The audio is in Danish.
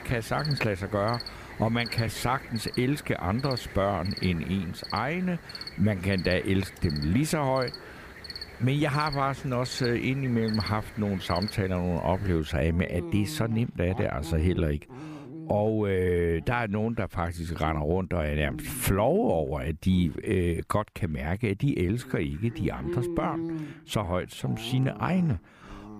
kan sagtens lade sig gøre, og man kan sagtens elske andres børn end ens egne. Man kan da elske dem lige så højt. Men jeg har bare sådan også indimellem haft nogle samtaler og nogle oplevelser af, at det er så nemt, at det er altså heller ikke og øh, der er nogen der faktisk render rundt og er nærmest flov over at de øh, godt kan mærke at de elsker ikke de andres børn så højt som sine egne